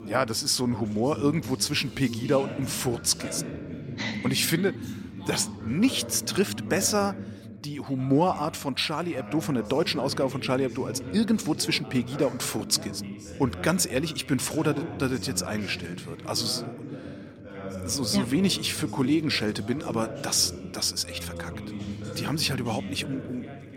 Ja, das ist so ein Humor irgendwo zwischen Pegida und einem Furzkissen. Und ich finde, dass nichts trifft besser, die Humorart von Charlie Hebdo, von der deutschen Ausgabe von Charlie Hebdo, als irgendwo zwischen Pegida und Furzkissen. Und ganz ehrlich, ich bin froh, dass das jetzt eingestellt wird. Also so so, so ja. wenig ich für Kollegen schelte bin, aber das das ist echt verkackt. Die haben sich halt überhaupt nicht um, um